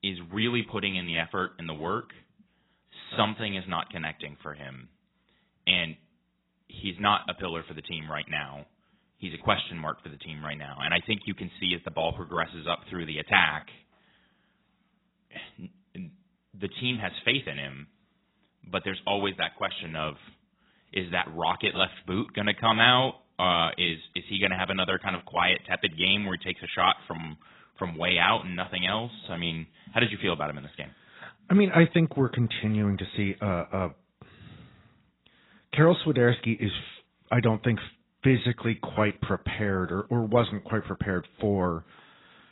is really putting in the effort and the work, something is not connecting for him, and he's not a pillar for the team right now. He's a question mark for the team right now, and I think you can see as the ball progresses up through the attack, the team has faith in him, but there's always that question of. Is that rocket left boot going to come out? Uh, is is he going to have another kind of quiet, tepid game where he takes a shot from from way out and nothing else? I mean, how did you feel about him in this game? I mean, I think we're continuing to see a uh, uh, Carol Swoiderski is, f- I don't think, physically quite prepared or or wasn't quite prepared for